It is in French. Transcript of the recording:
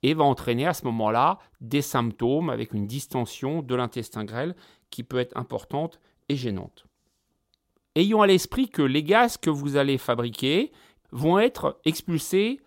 et va entraîner à ce moment-là des symptômes avec une distension de l'intestin grêle qui peut être importante et gênante. Ayons à l'esprit que les gaz que vous allez fabriquer vont être expulsés